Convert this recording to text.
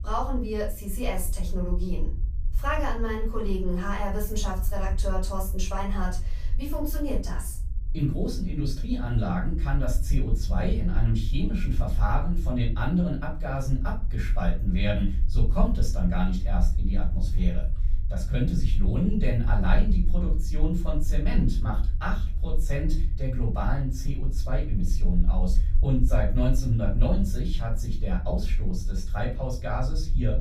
brauchen wir CCS-Technologien. Frage an meinen Kollegen, HR-Wissenschaftsredakteur Thorsten Schweinhardt. Wie funktioniert das? In großen Industrieanlagen kann das CO2 in einem chemischen Verfahren von den anderen Abgasen abgespalten werden. So kommt es dann gar nicht erst in die Atmosphäre. Das könnte sich lohnen, denn allein die Produktion von Zement macht 8% der globalen CO2-Emissionen aus. Und seit 1990 hat sich der Ausstoß des Treibhausgases hier